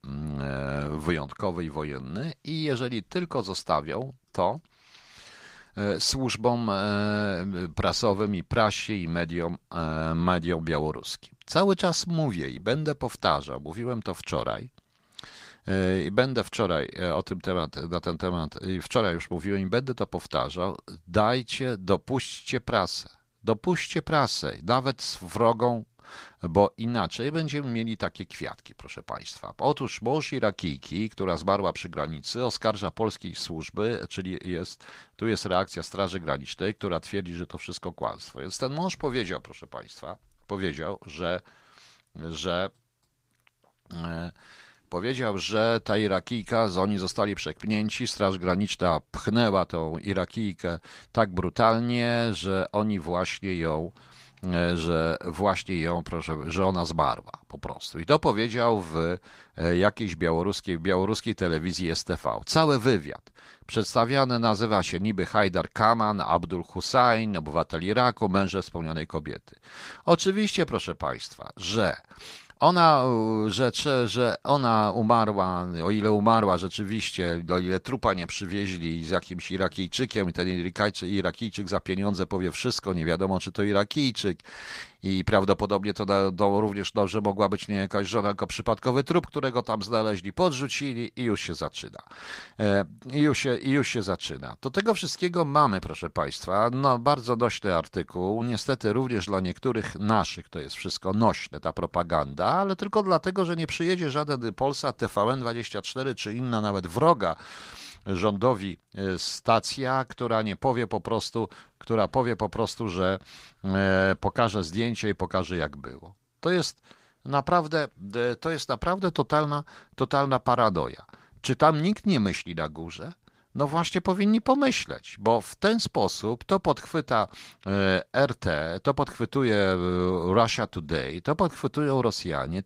e, wyjątkowy i wojenny, i jeżeli tylko zostawiał, to Służbom prasowym i prasie, i mediom, mediom białoruskim. Cały czas mówię i będę powtarzał, mówiłem to wczoraj, i będę wczoraj o tym temat, na ten temat, i wczoraj już mówiłem, i będę to powtarzał. Dajcie, dopuśćcie prasę. Dopuśćcie prasę, nawet z wrogą. Bo inaczej będziemy mieli takie kwiatki, proszę państwa, otóż mąż Irakijki, która zmarła przy granicy, oskarża polskiej służby, czyli jest tu jest reakcja Straży Granicznej, która twierdzi, że to wszystko kłamstwo. Więc ten mąż powiedział, proszę państwa, powiedział, że, że e, powiedział, że ta Irakijka, że oni zostali przeknięci, Straż Graniczna pchnęła tą Irakikę tak brutalnie, że oni właśnie ją. Że właśnie ją, proszę, że ona zmarła po prostu. I to powiedział w jakiejś białoruskiej, białoruskiej telewizji STV. Cały wywiad. Przedstawiany nazywa się niby Hajdar Kaman, Abdul Hussein, obywatel Iraku, męże wspomnianej kobiety. Oczywiście, proszę państwa, że. Ona, rzecz, że, że ona umarła, o ile umarła rzeczywiście, do ile trupa nie przywieźli z jakimś Irakijczykiem i ten irkańczy, Irakijczyk za pieniądze powie wszystko, nie wiadomo czy to Irakijczyk. I prawdopodobnie to do, do również dobrze, no, mogła być nie jakaś żona, jako przypadkowy trup, którego tam znaleźli. Podrzucili i już się zaczyna. E, już I się, już się zaczyna. To tego wszystkiego mamy, proszę Państwa. No, bardzo nośny artykuł. Niestety, również dla niektórych naszych to jest wszystko nośne, ta propaganda, ale tylko dlatego, że nie przyjedzie żaden Polsa TVN24 czy inna nawet wroga rządowi stacja, która nie powie po prostu, która powie po prostu, że pokaże zdjęcie i pokaże jak było. To jest naprawdę, to jest naprawdę totalna totalna paradoja. Czy tam nikt nie myśli na górze? No właśnie powinni pomyśleć, bo w ten sposób to podchwyta RT, to podchwytuje Russia Today, to podchwytują Rosjanie,